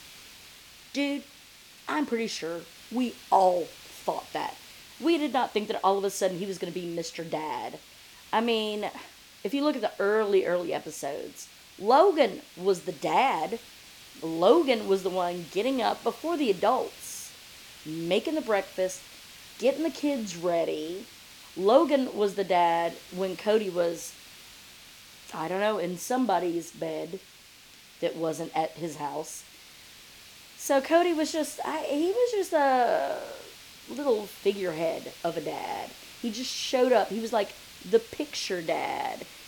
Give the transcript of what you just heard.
Dude, I'm pretty sure we all thought that. We did not think that all of a sudden he was going to be Mr. Dad. I mean, if you look at the early, early episodes, Logan was the dad. Logan was the one getting up before the adults, making the breakfast, getting the kids ready. Logan was the dad when Cody was, I don't know, in somebody's bed that wasn't at his house. So Cody was just, I, he was just a little figurehead of a dad. He just showed up. He was like, the picture dad